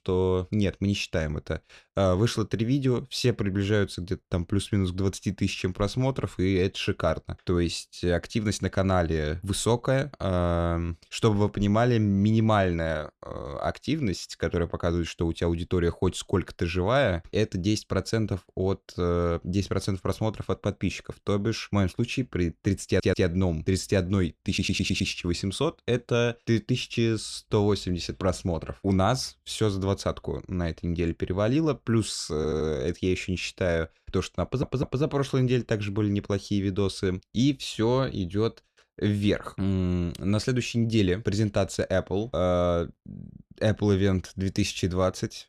Нет, мы не считаем это. Вышло три видео, все приближаются к где-то там плюс-минус к 20 тысячам просмотров, и это шикарно. То есть активность на канале высокая. Чтобы вы понимали, минимальная активность, которая показывает, что у тебя аудитория хоть сколько-то живая, это 10% от... 10% просмотров от подписчиков. То бишь, в моем случае, при 31... 31 800, это 3180 просмотров. У нас все за двадцатку на этой неделе перевалило. Плюс, это я еще не считаю, потому что на позапрошлой неделе также были неплохие видосы, и все идет вверх. Mm-hmm. На следующей неделе презентация Apple, э- Apple Event